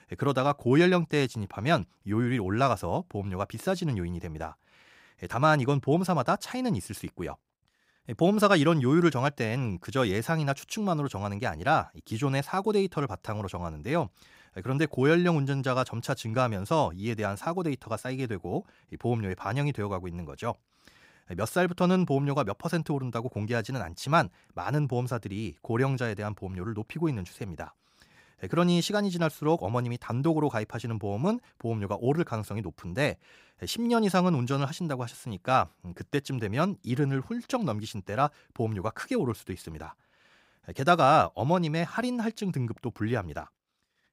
그러다가 고연령대에 진입하면 요율이 올라가서 보험료가 비싸지는 요인이 됩니다. 다만 이건 보험사마다 차이는 있을 수 있고요. 보험사가 이런 요율을 정할 땐 그저 예상이나 추측만으로 정하는 게 아니라 기존의 사고 데이터를 바탕으로 정하는데요. 그런데 고연령 운전자가 점차 증가하면서 이에 대한 사고 데이터가 쌓이게 되고 보험료에 반영이 되어 가고 있는 거죠. 몇 살부터는 보험료가 몇 퍼센트 오른다고 공개하지는 않지만 많은 보험사들이 고령자에 대한 보험료를 높이고 있는 추세입니다. 그러니 시간이 지날수록 어머님이 단독으로 가입하시는 보험은 보험료가 오를 가능성이 높은데 10년 이상은 운전을 하신다고 하셨으니까 그때쯤 되면 이른을 훌쩍 넘기신 때라 보험료가 크게 오를 수도 있습니다. 게다가 어머님의 할인할증 등급도 불리합니다.